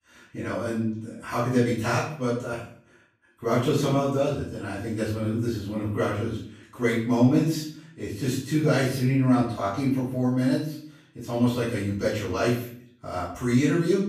you know, and how could that be topped? But, uh, Groucho somehow does it, and I think that's one of this is one of Groucho's great moments. It's just two guys sitting around talking for four minutes. It's almost like a you bet your life uh, pre-interview. You